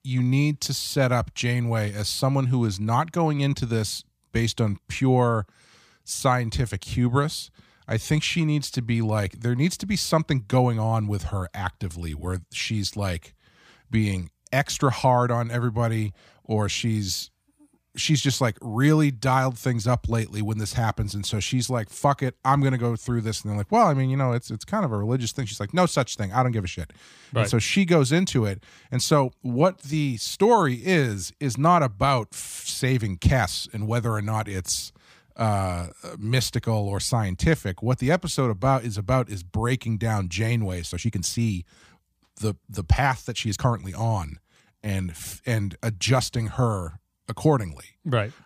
you need to set up janeway as someone who is not going into this based on pure scientific hubris i think she needs to be like there needs to be something going on with her actively where she's like being extra hard on everybody or she's She's just like really dialed things up lately when this happens. and so she's like, "Fuck it, I'm gonna go through this." and they're like, "Well, I mean, you know it's it's kind of a religious thing. she's like, no such thing. I don't give a shit." Right. And so she goes into it. and so what the story is is not about f- saving Kess and whether or not it's uh, mystical or scientific. What the episode about is about is breaking down Janeway so she can see the the path that she is currently on and f- and adjusting her. Accordingly. Right.